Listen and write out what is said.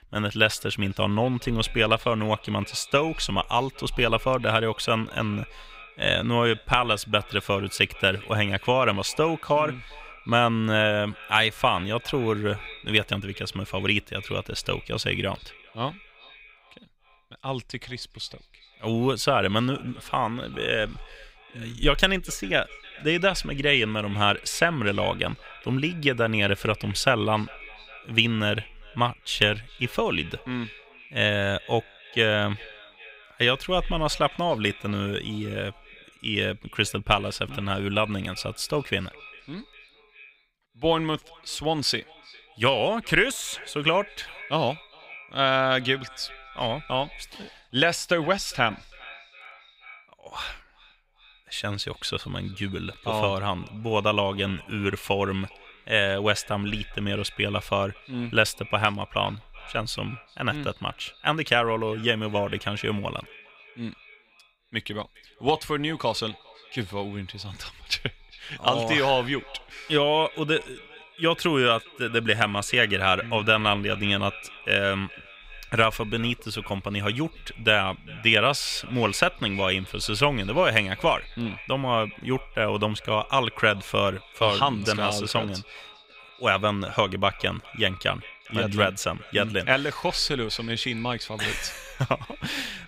Men ett Leicester som inte har någonting att spela för Nu åker man till Stoke som har allt att spela för Det här är också en, en eh, nu har ju Palace bättre förutsikter att hänga kvar än vad Stoke har mm. Men, nej eh, fan, jag tror, nu vet jag inte vilka som är favoriter Jag tror att det är Stoke, jag säger grönt Ja, okej okay. Alltid kryss på Stoke Jo, oh, så är det, men nu, fan, eh, jag kan inte se det är det som är grejen med de här sämre lagen. De ligger där nere för att de sällan vinner matcher i följd. Mm. Eh, och eh, jag tror att man har slappnat av lite nu i, i Crystal Palace efter mm. den här urladdningen, så att Stoke vinner. Mm. Bournemouth Swansea. Ja, kryss, såklart. Jaha. Uh, ja. Gult. Ja. Leicester West Ham. Oh. Känns ju också som en gul på ja. förhand. Båda lagen ur form. Eh, West Ham lite mer att spela för. Mm. Leicester på hemmaplan. Känns som en 1-1 mm. match. Andy Carroll och Jamie Vardy kanske gör målen. Mm. Mycket bra. What for Newcastle? Gud vad ointressanta matcher. Ja. Allt är har avgjort. Ja, och det, jag tror ju att det blir hemmaseger här mm. av den anledningen att eh, Rafa Benitez och kompani har gjort det Deras målsättning var inför säsongen Det var att hänga kvar mm. De har gjort det och de ska ha all cred för, för Handen den här säsongen cred. Och även högerbacken, jänkaren Jäntredsen, mm. Eller Kossilu som är Kinmajks favorit